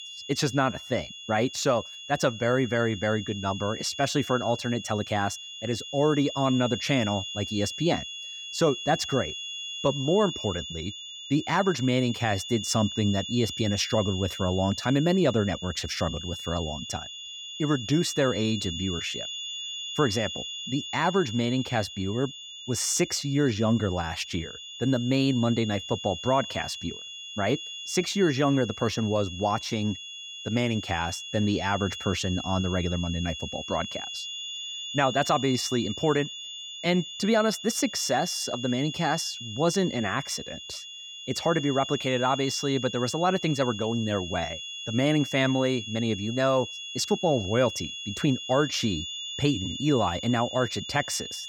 It's just not a thing, right? So that's a very, very, very good number, especially for an alternate telecast that is already on another channel like ESPN. So that's great. But more importantly, the average Manning cast did something that ESPN has struggled with for a long time, and many other networks have struggled with for a long time. It reduced their age of viewership. For example, the average Manning cast viewer was six years younger last year than the main Monday Night Football broadcast viewer, right? Six years younger the person was watching the Manning cast than the average person on the regular Monday Night Football broadcast. Now, that's obviously important. And to be honest, this success of the Manning cast wasn't an accident. It's hard to be replicated, obviously, but there was a lot of things that were going their way. The Manning family, many of you know, is football royalty. Between Archie, Peyton, Eli, and now Archie Texas,